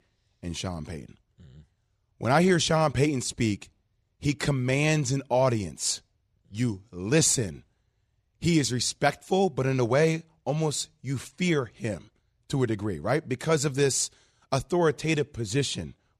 and Sean Payton. Mm-hmm. When I hear Sean Payton speak, he commands an audience. You listen. He is respectful, but in a way, almost you fear him to a degree, right? Because of this authoritative position